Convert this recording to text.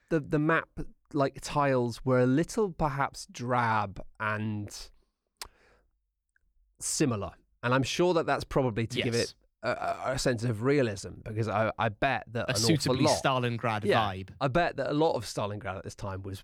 the the map like tiles were a little perhaps drab and similar, and I'm sure that that's probably to yes. give it. A, a sense of realism, because I, I bet that a an suitably awful lot, Stalingrad yeah, vibe. I bet that a lot of Stalingrad at this time was